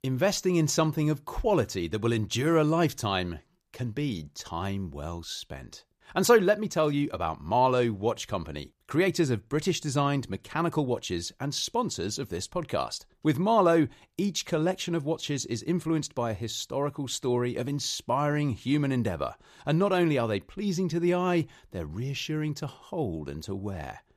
Investing in something of quality that will endure a lifetime can be time well spent. And so let me tell you about Marlowe Watch Company. Creators of British designed mechanical watches and sponsors of this podcast. With Marlowe, each collection of watches is influenced by a historical story of inspiring human endeavor. And not only are they pleasing to the eye, they're reassuring to hold and to wear.